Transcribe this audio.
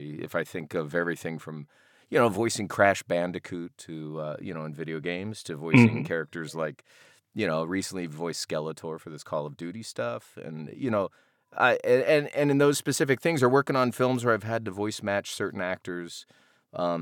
if i think of everything from you know, voicing Crash Bandicoot to uh, you know in video games to voicing mm-hmm. characters like you know recently voiced Skeletor for this Call of Duty stuff and you know I and and in those specific things or working on films where I've had to voice match certain actors,